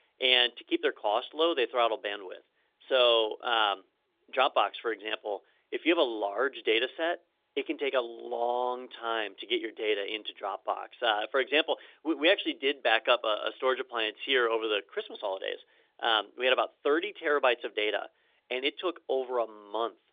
and to keep their cost low they throttle bandwidth so um, dropbox for example if you have a large data set it can take a long time to get your data into Dropbox. Uh, for example, we, we actually did back up a, a storage appliance here over the Christmas holidays. Um, we had about thirty terabytes of data, and it took over a month